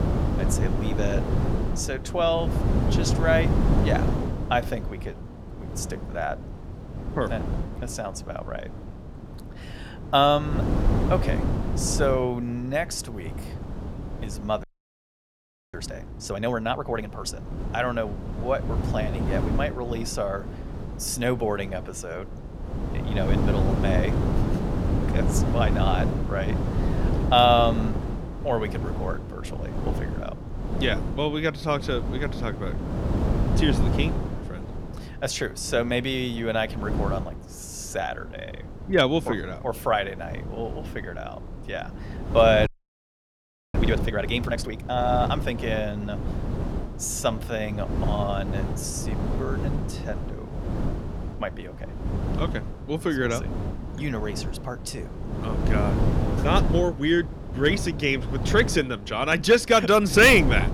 I'd say leave it. So twelve, just right. Yeah, I think we could we could stick to that. Perfect. That, that sounds about right. Um. Okay. So next week is mother's day so i know we're not recording in person i don't know what we're planning yet we might release our snowboarding episode you know in middle of may because why not right um or we could record virtually we'll figure it out yeah well we got to talk to we got to talk about tears of the kingdom my friend that's true so maybe you and i can record on like saturday yeah we'll or, figure it out or friday night we'll, we'll figure it out yeah, but we do have to figure out a game for next week. Uh I'm thinking something on Super Nintendo might be okay. Okay. We'll figure so it we'll out. See. Uniracers part two. Oh god. Not more weird racing games with tricks in them, John. I just got done saying that.